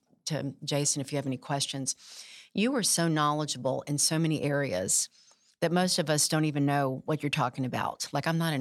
to Jason if you have any questions. You are so knowledgeable in so many areas that most of us don't even know what you're talking about. Like, I'm not